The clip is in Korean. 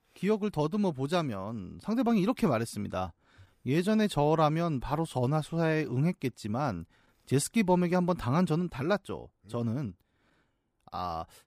기억을 더듬어 보자면 상대방이 이렇게 말했습니다 예전에 저라면 바로 전화수사에 응했겠지만 제스키 범에게 한번 당한 저는 달랐죠 저는 아